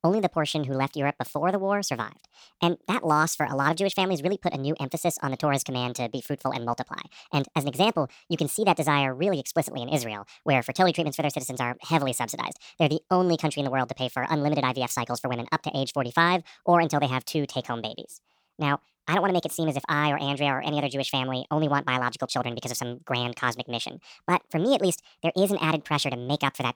only the portion who left Europe before the war survived. And that loss for a lot of Jewish families really put a new emphasis on the Torah's command to be fruitful and multiply. And as an example, you can see that desire really explicitly in Israel, where fertility treatments for their citizens are heavily subsidized. They're the only country in the world to pay for unlimited IVF cycles for women up to age 45 or until they have two take home babies. Now, I don't want to make it seem as if I or Andrea or any other Jewish family only want biological children because of some grand cosmic mission. But for me, at least, there is an added pressure to make up for that